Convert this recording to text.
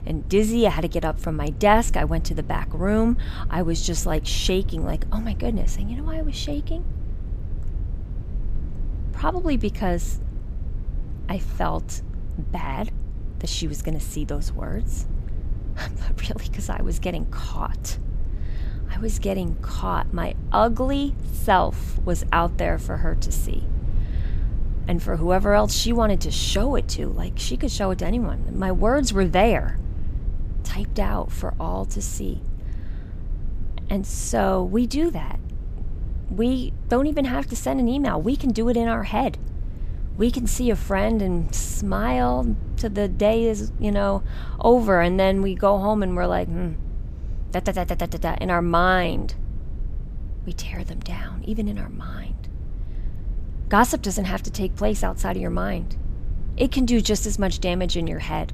and dizzy. I had to get up from my desk. I went to the back room. I was just like shaking, like, oh my goodness. And you know why I was shaking? Probably because I felt bad that she was going to see those words, but really because I was getting caught. I was getting caught. My ugly self was out there for her to see and for whoever else she wanted to show it to like she could show it to anyone my words were there typed out for all to see and so we do that we don't even have to send an email we can do it in our head we can see a friend and smile till the day is you know over and then we go home and we're like mm. in our mind we tear them down even in our mind Gossip doesn't have to take place outside of your mind. It can do just as much damage in your head